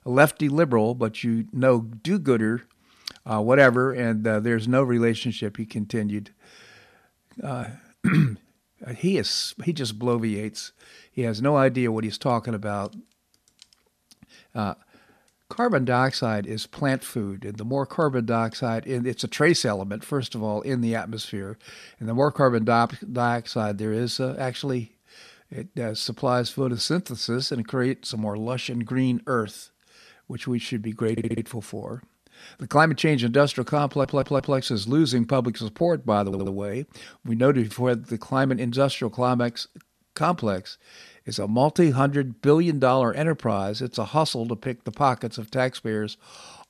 a lefty liberal but you know do gooder uh, whatever and uh, there's no relationship he continued uh, he is he just bloviates he has no idea what he's talking about uh, Carbon dioxide is plant food, and the more carbon dioxide, and it's a trace element first of all in the atmosphere, and the more carbon dioxide there is, uh, actually, it uh, supplies photosynthesis and creates a more lush and green earth, which we should be grateful for. The climate change industrial complex is losing public support. By the way, we noted before that the climate industrial climax complex. It's a multi hundred billion dollar enterprise. It's a hustle to pick the pockets of taxpayers